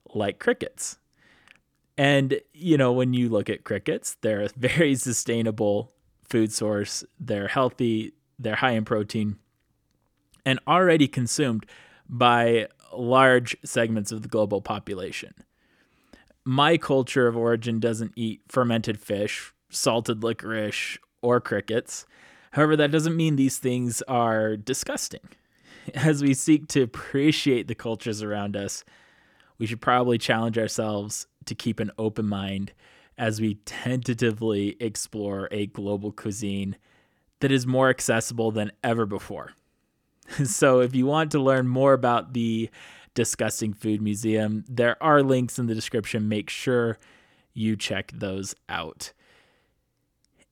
Like crickets. And, you know, when you look at crickets, they're a very sustainable food source. They're healthy, they're high in protein, and already consumed by large segments of the global population. My culture of origin doesn't eat fermented fish, salted licorice, or crickets. However, that doesn't mean these things are disgusting. As we seek to appreciate the cultures around us, we should probably challenge ourselves to keep an open mind as we tentatively explore a global cuisine that is more accessible than ever before. So, if you want to learn more about the Disgusting Food Museum, there are links in the description. Make sure you check those out.